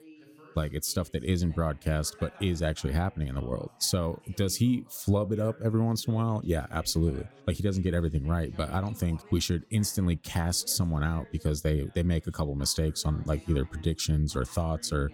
Like it's stuff that isn't broadcast, but is actually happening in the world. So does he flub it up every once in a while? Yeah, absolutely. Like he doesn't get everything right. But I don't think we should instantly cast someone out because they they make a couple mistakes on like either predictions or thoughts or